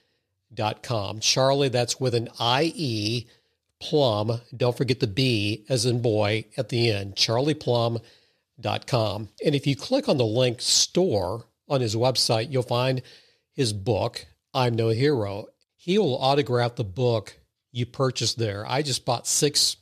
charlie that's with an ie plum don't forget the b as in boy at the end charlieplum.com and if you click on the link store on his website you'll find his book i'm no hero he will autograph the book you purchased there i just bought six